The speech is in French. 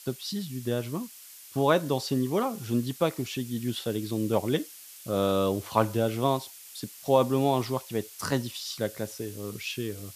top 6 du DH20 pour être dans ces niveaux-là. Je ne dis pas que chez Gideus Alexander euh, on fera le DH20. C'est probablement un joueur qui va être très difficile à classer euh, chez